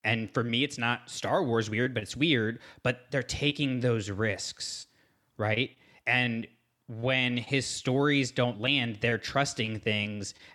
And for me, it's not Star Wars weird, but it's weird. But they're taking those risks, right? And when his stories don't land, they're trusting things